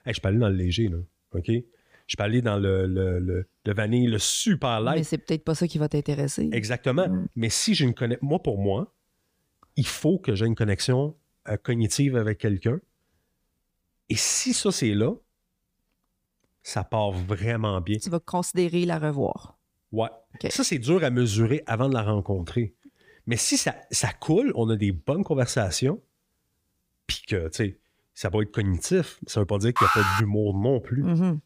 Je ne suis dans le léger, là. Je ne suis pas dans le, le, le, le, le vanille, le super light. Mais ce peut-être pas ça qui va t'intéresser. Exactement. Mm. Mais si j'ai une connexion. Moi, pour moi, il faut que j'ai une connexion. Cognitive avec quelqu'un. Et si ça, c'est là, ça part vraiment bien. Tu vas considérer la revoir. Ouais. Okay. Ça, c'est dur à mesurer avant de la rencontrer. Mais si ça, ça coule, on a des bonnes conversations, puis que, tu sais, ça va être cognitif. Ça ne veut pas dire qu'il n'y a pas d'humour non plus. Mm-hmm.